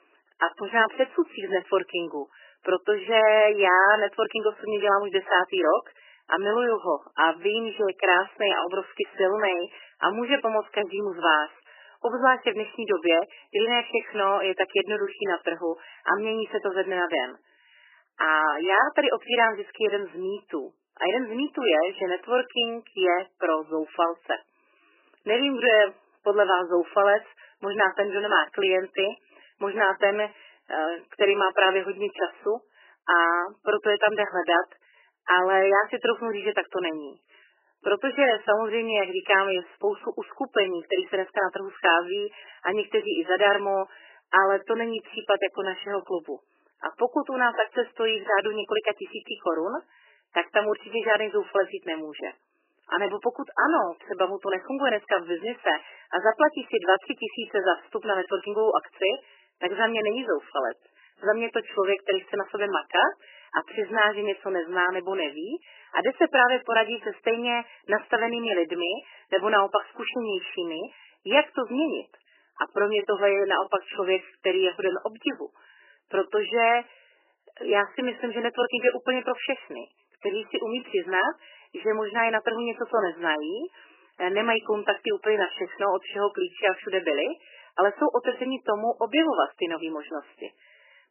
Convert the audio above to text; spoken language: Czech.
a možná předsudcích z networkingu, protože já networking osobně dělám už desátý rok a miluju ho a vím, že je krásný a obrovsky silný a může pomoct každému z vás, obzvláště v dnešní době, kdy ne všechno je tak jednoduchý na trhu a mění se to ze dne na den. A já tady otvírám vždycky jeden z mýtů, a jeden z je, že networking je pro zoufalce. Nevím, kdo je podle vás zoufalec, možná ten, kdo nemá klienty, možná ten, který má právě hodně času a proto je tam jde hledat, ale já si troufnu říct, že tak to není. Protože samozřejmě, jak říkám, je spoustu uskupení, které se dneska na trhu schází a někteří i zadarmo, ale to není případ jako našeho klubu. A pokud u nás akce stojí v řádu několika tisící korun, tak tam určitě žádný zoufalec jít nemůže. A nebo pokud ano, třeba mu to nefunguje dneska v biznise a zaplatí si 2-3 tisíce za vstup na networkingovou akci, tak za mě není zoufalet. Za mě to člověk, který chce na sobě makat a přizná, že něco nezná nebo neví a jde se právě poradit se stejně nastavenými lidmi nebo naopak zkušenějšími, jak to změnit. A pro mě tohle je naopak člověk, který je hoden obdivu. Protože já si myslím, že networking je úplně pro všechny. Kteří si umí přiznat, že možná je na trhu něco co neznají, nemají kontakty úplně na všechno od všeho klíče a všude byly, ale jsou otevřeni tomu objevovat ty nové možnosti.